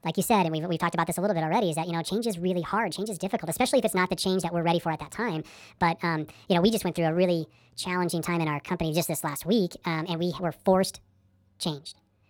like you said, and we've we've talked about this a little bit already, is that you know change is really hard, change is difficult, especially if it's not the change that we're ready for at that time. But um, you know, we just went through a really challenging time in our company just this last week, um, and we were forced changed.